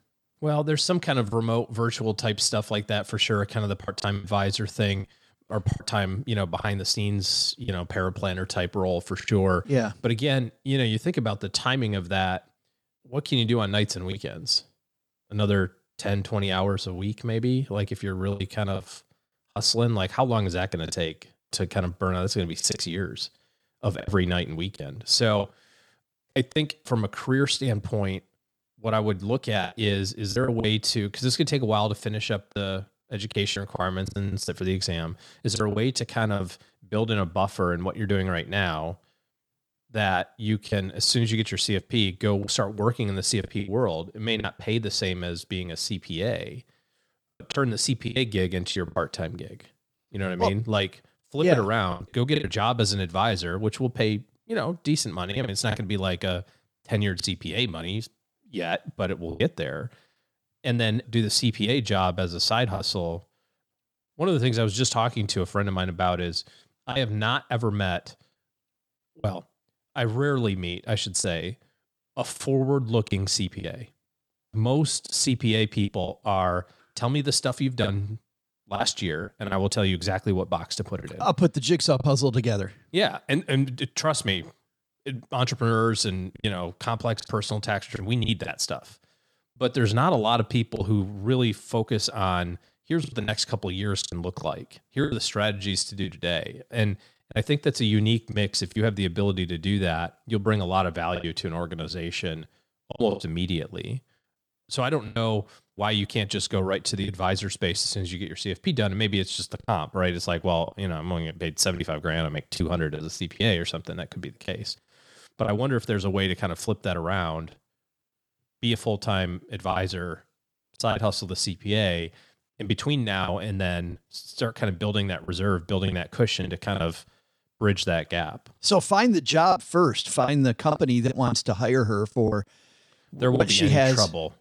Well, there's some kind of remote virtual type stuff like that for sure. Kind of the part time advisor thing or part time, you know, behind the scenes, you know, paraplanner type role for sure. Yeah. But again, you know, you think about the timing of that. What can you do on nights and weekends? Another 10, 20 hours a week, maybe? Like if you're really kind of hustling, like how long is that going to take? To kind of burn out, it's going to be six years of every night and weekend. So, I think from a career standpoint, what I would look at is is there a way to, because this could take a while to finish up the education requirements and sit for the exam? Is there a way to kind of build in a buffer in what you're doing right now that you can, as soon as you get your CFP, go start working in the CFP world? It may not pay the same as being a CPA, but turn the CPA gig into your part time gig. You know what I mean? Well, like, flip yeah. it around go get a job as an advisor which will pay you know decent money i mean it's not going to be like a tenured cpa money yet but it will get there and then do the cpa job as a side hustle one of the things i was just talking to a friend of mine about is i have not ever met well i rarely meet i should say a forward looking cpa most cpa people are tell me the stuff you've done last year and I will tell you exactly what box to put it in. I'll put the jigsaw puzzle together. Yeah. And and trust me, it, entrepreneurs and, you know, complex personal tax return, we need that stuff. But there's not a lot of people who really focus on here's what the next couple of years can look like. Here are the strategies to do today. And and I think that's a unique mix. If you have the ability to do that, you'll bring a lot of value to an organization almost immediately. So I don't know why you can't just go right to the advisor space as soon as you get your CFP done? And maybe it's just the comp, right? It's like, well, you know, I'm only getting paid seventy five grand. I make two hundred as a CPA or something. That could be the case. But I wonder if there's a way to kind of flip that around, be a full time advisor, side hustle the CPA, in between now and then start kind of building that reserve, building that cushion to kind of bridge that gap. So find the job first. Find the company that wants to hire her for. There will be she has, trouble.